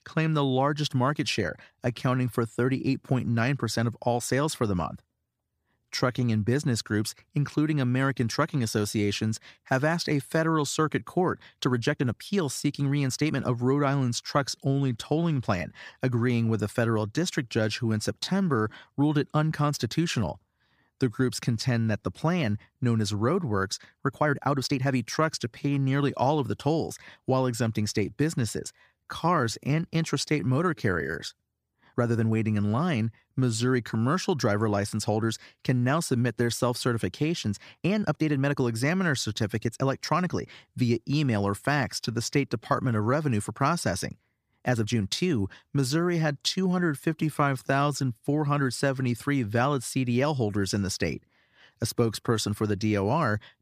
claimed the largest market share, accounting for 38.9% of all sales for the month. Trucking and business groups, including American Trucking Associations, have asked a federal circuit court to reject an appeal seeking reinstatement of Rhode Island's trucks only tolling plan, agreeing with a federal district judge who, in September, ruled it unconstitutional. The groups contend that the plan, known as Roadworks, required out of state heavy trucks to pay nearly all of the tolls, while exempting state businesses, cars, and intrastate motor carriers. Rather than waiting in line, Missouri commercial driver license holders can now submit their self certifications and updated medical examiner certificates electronically via email or fax to the State Department of Revenue for processing. As of June 2, Missouri had 255,473 valid CDL holders in the state. A spokesperson for the DOR